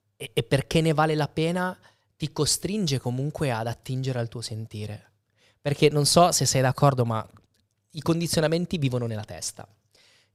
e, e perché ne vale la pena. Ti costringe comunque ad attingere al tuo sentire. Perché non so se sei d'accordo, ma i condizionamenti vivono nella testa,